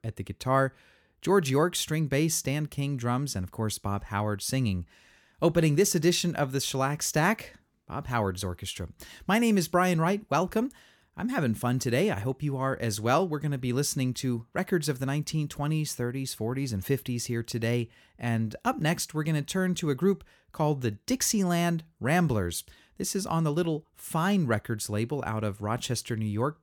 at the guitar, George York string bass, Stan King drums, and of course Bob Howard singing. Opening this edition of the Shellac Stack, Bob Howard's Orchestra. My name is Brian Wright. Welcome. I'm having fun today. I hope you are as well. We're going to be listening to records of the 1920s, 30s, 40s, and 50s here today. And up next, we're going to turn to a group called the Dixieland Ramblers. This is on the little Fine Records label out of Rochester, New York,